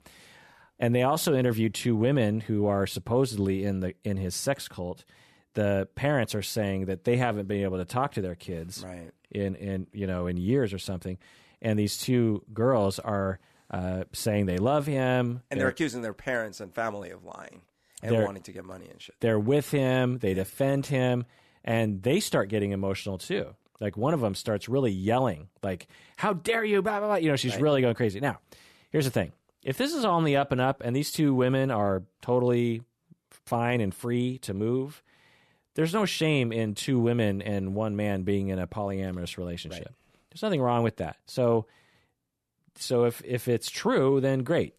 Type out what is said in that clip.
And they also interviewed two women who are supposedly in, the, in his sex cult. The parents are saying that they haven't been able to talk to their kids right. in, in you know, in years or something. And these two girls are uh, saying they love him. And they're, they're accusing their parents and family of lying and they're, wanting to get money and shit. They're with him, they defend him. And they start getting emotional, too, like one of them starts really yelling, like, "How dare you blah, blah blah you know she's right. really going crazy now here's the thing: if this is all in the up and up, and these two women are totally fine and free to move, there's no shame in two women and one man being in a polyamorous relationship right. there's nothing wrong with that, so so, if if it's true, then great.